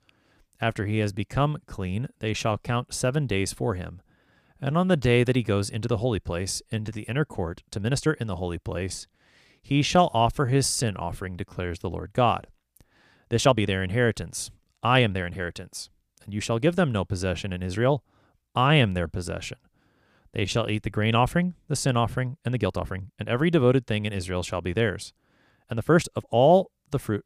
After he has become clean, they shall count seven days for him. And on the day that he goes into the holy place, into the inner court, to minister in the holy place, he shall offer his sin offering, declares the Lord God. This shall be their inheritance. I am their inheritance. And you shall give them no possession in Israel. I am their possession. They shall eat the grain offering, the sin offering, and the guilt offering, and every devoted thing in Israel shall be theirs. And the first of all the fruit